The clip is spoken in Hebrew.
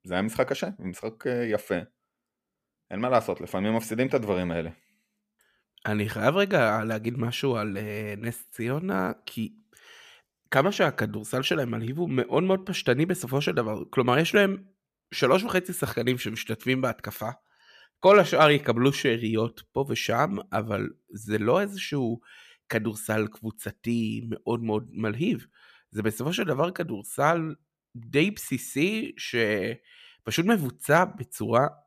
היה משחק קשה, משחק יפה אין מה לעשות, לפעמים מפסידים את הדברים האלה. אני חייב רגע להגיד משהו על נס ציונה, כי כמה שהכדורסל שלהם מלהיב, הוא מאוד מאוד פשטני בסופו של דבר. כלומר, יש להם שלוש וחצי שחקנים שמשתתפים בהתקפה, כל השאר יקבלו שאריות פה ושם, אבל זה לא איזשהו כדורסל קבוצתי מאוד מאוד מלהיב. זה בסופו של דבר כדורסל די בסיסי, שפשוט מבוצע בצורה